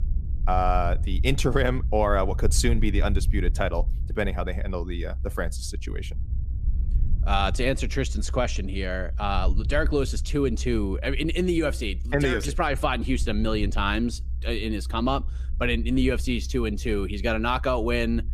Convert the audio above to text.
Uh, the interim, or uh, what could soon be the undisputed title, depending how they handle the uh, the Francis situation. Uh, to answer Tristan's question here, uh, Derek Lewis is two and two in in, in the UFC. He's probably fought in Houston a million times in his come up, but in, in the UFC, he's two and two. He's got a knockout win,